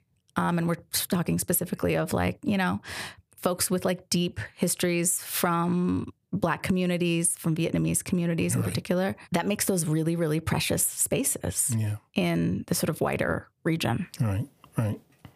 um and we're talking specifically of like you know folks with like deep histories from Black communities, from Vietnamese communities in right. particular, that makes those really, really precious spaces yeah. in the sort of wider region. Right,